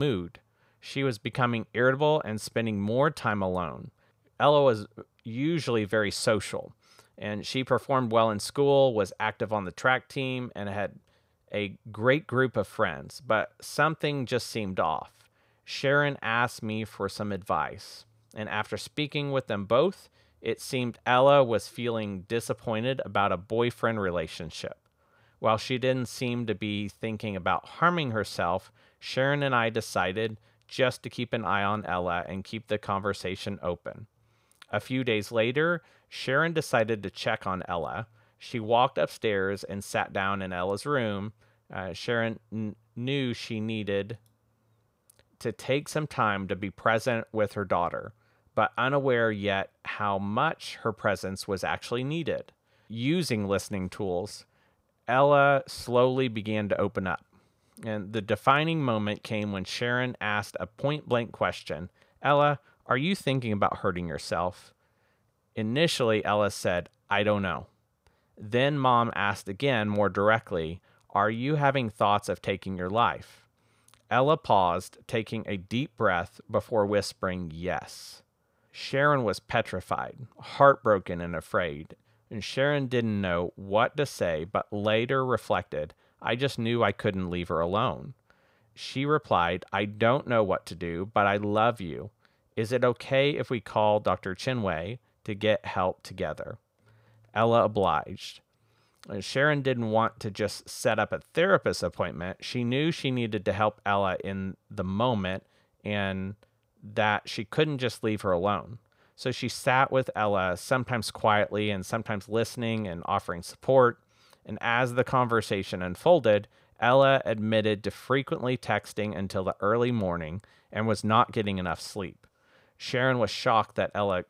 She was becoming irritable and spending more time alone. Ella was usually very social, and she performed well in school, was active on the track team, and had a great group of friends. But something just seemed off. Sharon asked me for some advice, and after speaking with them both, it seemed Ella was feeling disappointed about a boyfriend relationship. While she didn't seem to be thinking about harming herself, Sharon and I decided. Just to keep an eye on Ella and keep the conversation open. A few days later, Sharon decided to check on Ella. She walked upstairs and sat down in Ella's room. Uh, Sharon n- knew she needed to take some time to be present with her daughter, but unaware yet how much her presence was actually needed. Using listening tools, Ella slowly began to open up. And the defining moment came when Sharon asked a point blank question Ella, are you thinking about hurting yourself? Initially, Ella said, I don't know. Then, Mom asked again, more directly, Are you having thoughts of taking your life? Ella paused, taking a deep breath before whispering, Yes. Sharon was petrified, heartbroken, and afraid. And Sharon didn't know what to say, but later reflected. I just knew I couldn't leave her alone. She replied, I don't know what to do, but I love you. Is it okay if we call Dr. Chinwei to get help together? Ella obliged. And Sharon didn't want to just set up a therapist appointment. She knew she needed to help Ella in the moment and that she couldn't just leave her alone. So she sat with Ella, sometimes quietly and sometimes listening and offering support. And as the conversation unfolded, Ella admitted to frequently texting until the early morning and was not getting enough sleep. Sharon was shocked that Ella